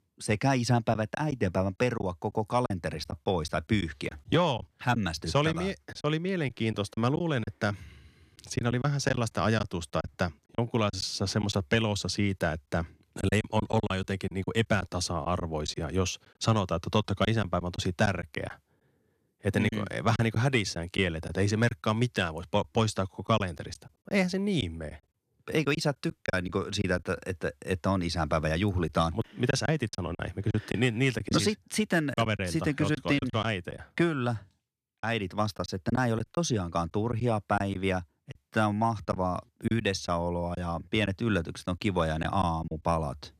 sekä isänpäivä että perua koko kalenterista pois tai pyyhkiä. Joo. Hämmästyttävää. Se oli, mi- se oli mielenkiintoista. Mä luulen, että siinä oli vähän sellaista ajatusta, että jonkunlaisessa semmoisessa pelossa siitä, että Eli on ollaan jotenkin niin kuin epätasa-arvoisia, jos sanotaan, että totta kai isänpäivä on tosi tärkeä. Että mm. niin kuin, vähän niin kuin hädissään kielletään, että ei se merkkaa mitään, voisi poistaa koko kalenterista. Eihän se niin mene. Eikö isät tykkää niin kuin siitä, että, että, että on isänpäivä ja juhlitaan? Mutta mitäs äitit sanoi näin? Me kysyttiin niiltäkin kavereilta, jotka Kyllä. Äidit vastasi, että nämä ei ole tosiaankaan turhia päiviä. Että on mahtavaa yhdessäoloa ja pienet yllätykset on kivoja ja ne aamupalat.